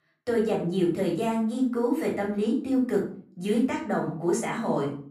tôi dành nhiều thời gian nghiên cứu về tâm lý tiêu cực dưới tác động của xã hội